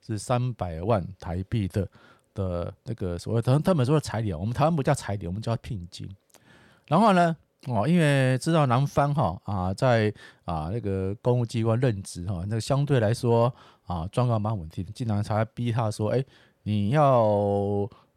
是三百万台币的。的那个所谓，他他们说的彩礼，我们台湾不叫彩礼，我们叫聘金。然后呢，哦，因为知道男方哈啊，在啊那个公务机关任职哈，那相对来说啊状况蛮稳定，竟然才逼他说，哎，你要